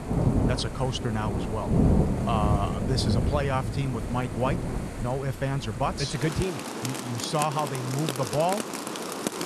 that's a coaster now as well uh this is a playoff team with mike white no ifs, ands, or buts. It's a good team. You you saw how they move the ball.